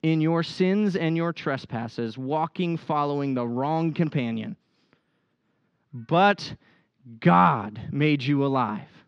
in your sins and your trespasses, walking following the wrong companion. But God made you alive.